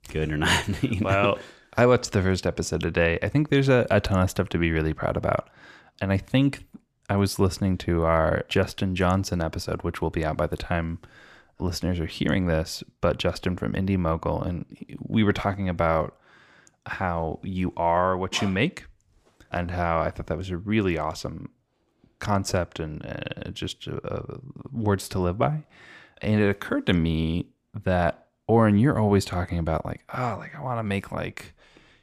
Good or not. You know, well, I watched the first episode today. I think there's a, a ton of stuff to be really proud about. And I think I was listening to our Justin Johnson episode, which will be out by the time listeners are hearing this. But Justin from Indie Mogul, and he, we were talking about how you are what you make, and how I thought that was a really awesome concept and uh, just uh, words to live by. And it occurred to me that or and you're always talking about like oh like i want to make like